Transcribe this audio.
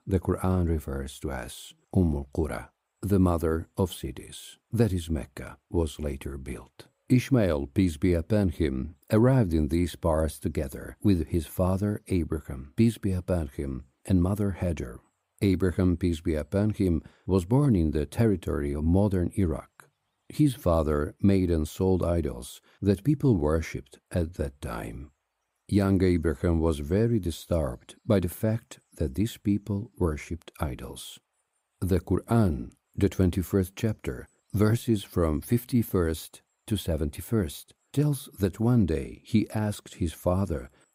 the Quran refers to as Umul qura the mother of cities, that is Mecca, was later built. Ishmael, peace be upon him, arrived in these parts together with his father Abraham, peace be upon him, and mother Hagar. Abraham, peace be upon him, was born in the territory of modern Iraq. His father made and sold idols that people worshipped at that time. Young Abraham was very disturbed by the fact that these people worshipped idols. The Quran, the twenty first chapter, verses from fifty first to seventy first, tells that one day he asked his father